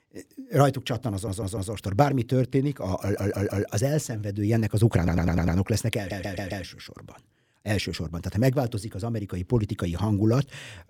rajtuk csattan az ostor. Bármi történik, az elszenvedő ennek az ukránok lesznek elsősorban. Elsősorban. Tehát ha megváltozik az amerikai politikai hangulat,